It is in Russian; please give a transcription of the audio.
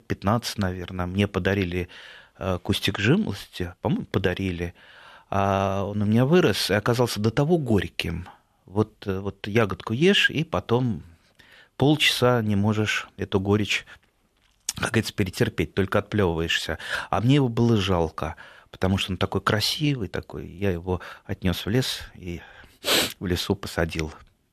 15, наверное, мне подарили кустик жимлости, по-моему, подарили. А он у меня вырос и оказался до того горьким. Вот, вот ягодку ешь, и потом полчаса не можешь эту горечь как это перетерпеть? Только отплевываешься. А мне его было жалко, потому что он такой красивый такой. Я его отнес в лес и в лесу посадил.